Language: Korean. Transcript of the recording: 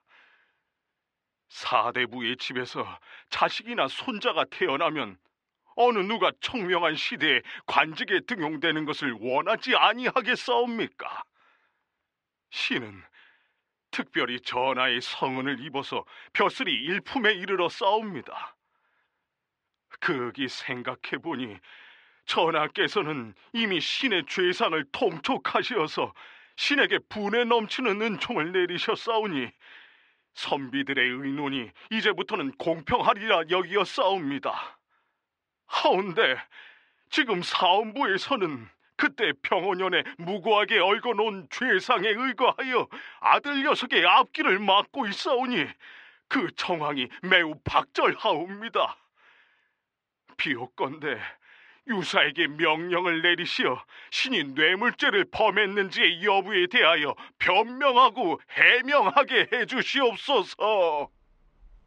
사대부의 집에서 자식이나 손자가 태어나면 어느 누가 청명한 시대에 관직에 등용되는 것을 원하지 아니하겠사옵니까? 신은 특별히 전하의 성은을 입어서 벼슬이 일품에 이르러 싸웁니다. 그기 생각해 보니 전하께서는 이미 신의 죄산을 통촉하시어서 신에게 분에 넘치는 은총을 내리셔 싸오니 선비들의 의논이 이제부터는 공평하리라 여기여 싸웁니다. 하운데, 지금 사헌부에서는 그때 평온연에 무고하게 얽어놓은죄상에 의거하여 아들 녀석의 앞길을 막고 있어오니 그 정황이 매우 박절하옵니다. 비옥건데, 유사에게 명령을 내리시어 신이 뇌물죄를 범했는지의 여부에 대하여 변명하고 해명하게 해 주시옵소서.